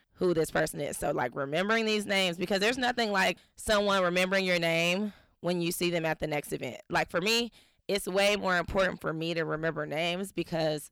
who this person is so like remembering these names because there's nothing like someone remembering your name when you see them at the next event, like for me, it's way more important for me to remember names because